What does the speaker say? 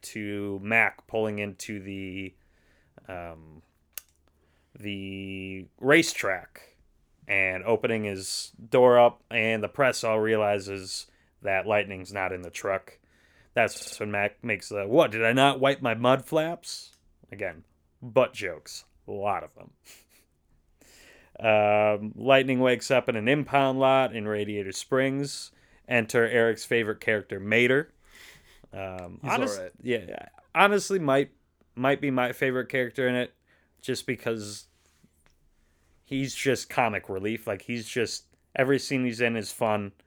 to mac pulling into the um the racetrack and opening his door up and the press all realizes that lightning's not in the truck. That's when Mac makes the what? Did I not wipe my mud flaps? Again, butt jokes, a lot of them. um, Lightning wakes up in an impound lot in Radiator Springs. Enter Eric's favorite character, Mater. Um, he's honest, all right. yeah, yeah, honestly, might might be my favorite character in it, just because he's just comic relief. Like he's just every scene he's in is fun.